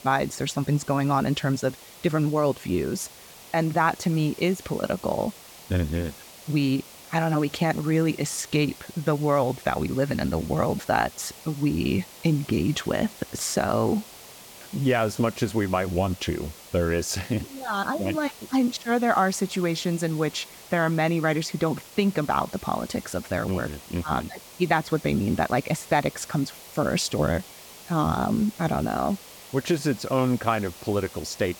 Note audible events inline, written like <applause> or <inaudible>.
There's something's going on in terms of different worldviews. And that to me is political. Mm-hmm. We, I don't know, we can't really escape the world that we live in and the world that we engage with. So, yeah, as much as we might want to. There is. <laughs> yeah, I'm, like, I'm sure there are situations in which there are many writers who don't think about the politics of their work. Mm-hmm. Um, that's what they mean, that like aesthetics comes first, or um, I don't know. Which is its own kind of political